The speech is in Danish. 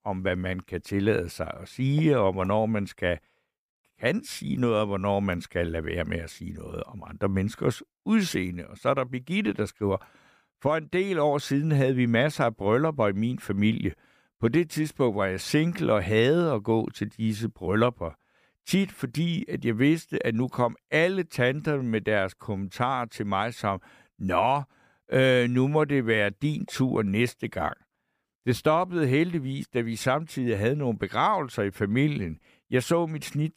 om, hvad man kan tillade sig at sige, og hvornår man skal kan sige noget, og hvornår man skal lade være med at sige noget om andre menneskers udseende. Og så er der Birgitte, der skriver, for en del år siden havde vi masser af bryllupper i min familie. På det tidspunkt var jeg single og havde at gå til disse bryllupper. tit fordi at jeg vidste, at nu kom alle tanterne med deres kommentarer til mig som, Nå, Øh, nu må det være din tur næste gang. Det stoppede heldigvis, da vi samtidig havde nogle begravelser i familien. Jeg så mit snit